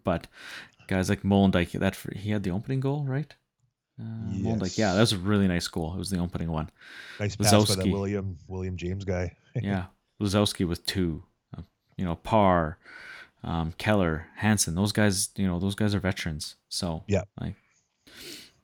but guys like Molendijk, that for, he had the opening goal, right? Uh, yes. yeah, that was a really nice goal. It was the opening one. Nice pass by that William William James guy. yeah, Luszowski with two, you know, par um keller hanson those guys you know those guys are veterans so yeah like,